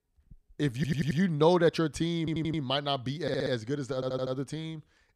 If you know that your team might not be as good as the other team,